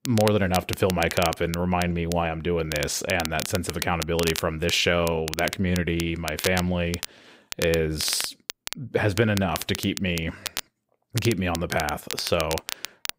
more than enough to fill my cup and remind me why I'm doing this and that sense of accountability from this show that community my family is has been enough to keep me keep me on the path so